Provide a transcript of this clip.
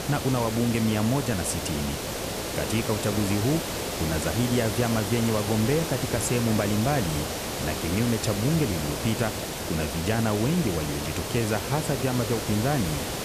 na una wabunge 160 katika uchaguzi huu kuna zaidi ya vyama vyenye wagombea katika sehemu mbalimbali na kinyume cha bunge lililopita kuna vijana wengi waliojitokeza hasa vyama vya upinzani